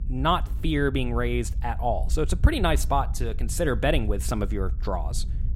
not fear being raised at all. So it's a pretty nice spot to consider betting with some of your draws.